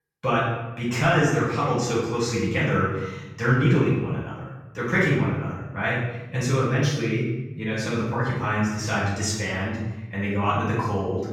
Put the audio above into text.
but because they're huddled so closely together, they're needling one another. They're pricking one another, right? And so eventually, you know, some of the porcupines decide to disband and they go out into the cold